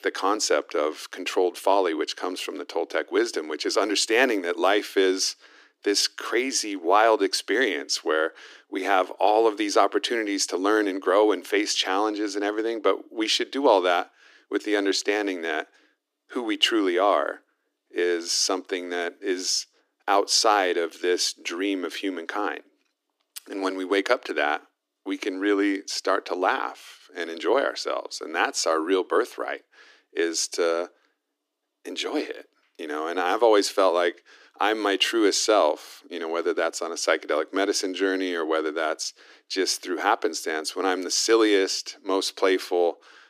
the concept of controlled folly, which comes from the Toltec wisdom, which is understanding that life is. This crazy wild experience where we have all of these opportunities to learn and grow and face challenges and everything, but we should do all that with the understanding that who we truly are is something that is outside of this dream of humankind. And when we wake up to that, we can really start to laugh and enjoy ourselves. And that's our real birthright is to enjoy it, you know. And I've always felt like I'm my truest self, you know, whether that's on a psychedelic medicine journey or whether that's just through happenstance, when I'm the silliest, most playful,